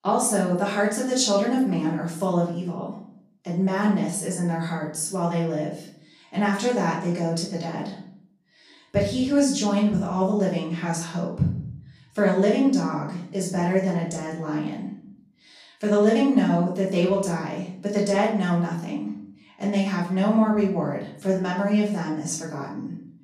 Also, the hearts of the children of man are full of evil, and madness is in their hearts while they live, and after that they go to the dead. But he who is joined with all the living has hope, for a living dog is better than a dead lion. For the living know that they will die, but the dead know nothing, and they have no more reward, for the memory of them is forgotten.